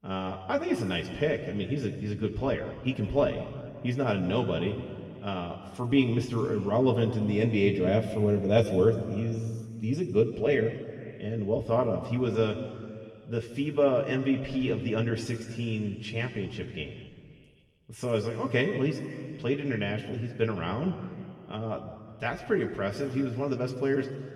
I think it's a nice pick. I mean, he's a he's a good player. He can play. He's not a nobody. Uh, for being Mr. Irrelevant in the NBA draft, for whatever that's worth, he's he's a good player and well thought of. He was a the FIBA MVP of the under sixteen championship game, so I was like, okay, well he's played internationally, he's been around, uh, that's pretty impressive. He was one of the best players